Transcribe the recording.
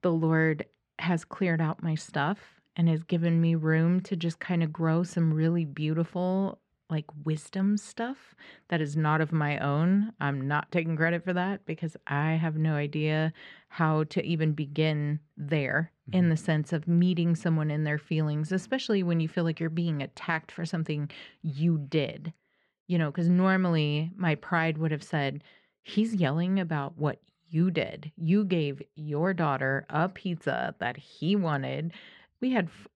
the Lord has cleared out my stuff and has given me room to just kind of grow some really beautiful, like wisdom stuff that is not of my own. I'm not taking credit for that because I have no idea how to even begin there mm-hmm. in the sense of meeting someone in their feelings, especially when you feel like you're being attacked for something you did you know cuz normally my pride would have said he's yelling about what you did you gave your daughter a pizza that he wanted we had f-